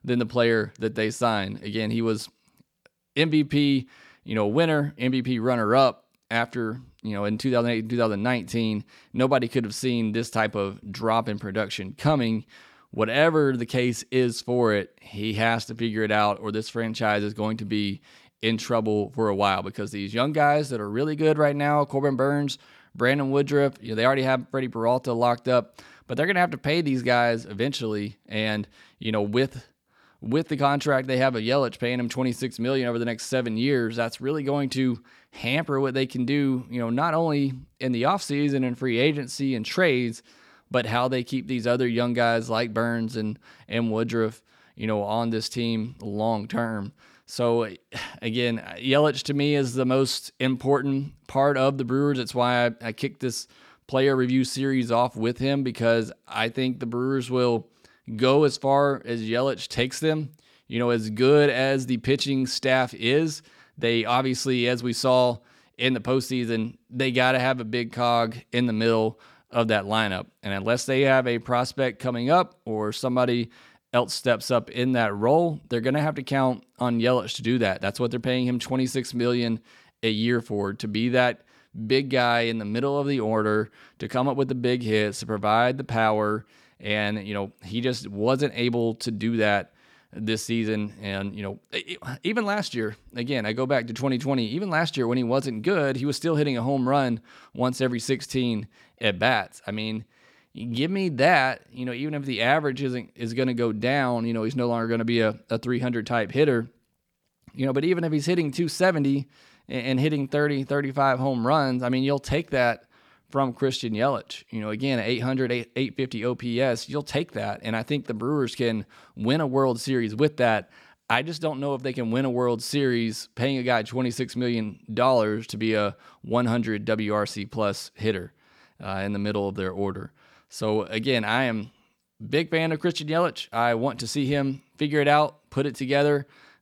than the player that they signed. Again, he was MVP, you know, winner, MVP runner-up after you know in 2008, 2019. Nobody could have seen this type of drop in production coming. Whatever the case is for it, he has to figure it out, or this franchise is going to be in trouble for a while because these young guys that are really good right now, Corbin Burns, Brandon Woodruff, you know, they already have Freddie Peralta locked up, but they're going to have to pay these guys eventually. And, you know, with, with the contract, they have a Yelich paying them 26 million over the next seven years. That's really going to hamper what they can do, you know, not only in the off season and free agency and trades, but how they keep these other young guys like Burns and, and Woodruff, you know, on this team long-term. So again, Yelich to me is the most important part of the Brewers. That's why I kicked this player review series off with him because I think the Brewers will go as far as Yelich takes them. You know, as good as the pitching staff is, they obviously, as we saw in the postseason, they got to have a big cog in the middle of that lineup. And unless they have a prospect coming up or somebody. Else steps up in that role, they're going to have to count on Yelich to do that. That's what they're paying him twenty six million a year for to be that big guy in the middle of the order to come up with the big hits to provide the power. And you know he just wasn't able to do that this season. And you know even last year, again I go back to twenty twenty. Even last year when he wasn't good, he was still hitting a home run once every sixteen at bats. I mean. Give me that, you know, even if the average isn't, is going to go down, you know, he's no longer going to be a, a 300 type hitter, you know, but even if he's hitting 270 and hitting 30, 35 home runs, I mean, you'll take that from Christian Yelich, you know, again, 800, 850 OPS, you'll take that. And I think the Brewers can win a world series with that. I just don't know if they can win a world series paying a guy $26 million to be a 100 WRC plus hitter uh, in the middle of their order. So again, I am big fan of Christian Yelich. I want to see him figure it out, put it together.